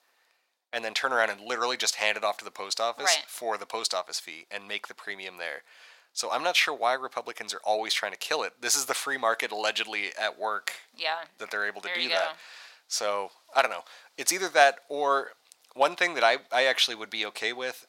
and then turn around and literally just hand it off to the post office right. for the post office fee and make the premium there. So I'm not sure why Republicans are always trying to kill it. This is the free market allegedly at work. Yeah. That they're able to there do that. Go. So I don't know. It's either that or one thing that I, I actually would be okay with